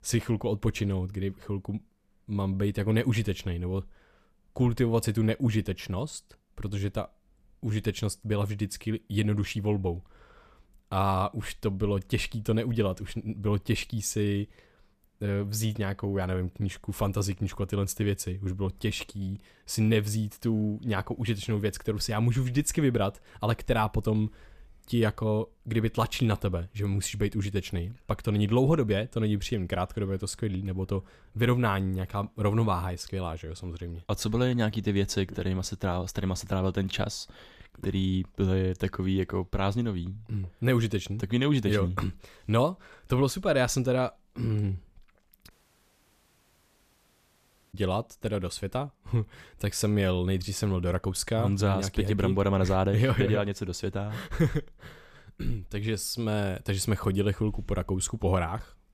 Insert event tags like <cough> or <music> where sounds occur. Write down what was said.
si chvilku odpočinout, kdy chvilku mám být jako neužitečný, nebo kultivovat si tu neužitečnost, protože ta užitečnost byla vždycky jednodušší volbou. A už to bylo těžký to neudělat, už bylo těžký si vzít nějakou, já nevím, knížku, fantasy knížku a tyhle ty věci. Už bylo těžký si nevzít tu nějakou užitečnou věc, kterou si já můžu vždycky vybrat, ale která potom ti jako, kdyby tlačí na tebe, že musíš být užitečný, pak to není dlouhodobě, to není příjem Krátkodobě je to skvělý, nebo to vyrovnání, nějaká rovnováha je skvělá, že jo, samozřejmě. A co byly nějaký ty věci, kterýma se trával, s kterými se trávil ten čas, který byl takový jako prázdninový? Mm. Neužitečný. Takový neužitečný. Jo. <hý> no, to bylo super, já jsem teda... <hý> dělat, teda do světa, tak jsem jel, nejdřív jsem jel do Rakouska. On za s pěti na zádech, jo, jo. dělat něco do světa. <laughs> takže, jsme, takže jsme chodili chvilku po Rakousku, po horách,